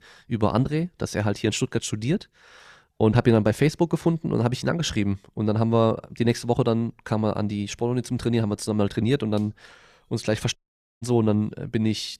über André, dass er halt hier in Stuttgart studiert und habe ihn dann bei Facebook gefunden und habe ich ihn angeschrieben und dann haben wir die nächste Woche dann kam er an die Sportuni zum Trainieren, haben wir zusammen mal trainiert und dann uns gleich verstanden und so und dann bin ich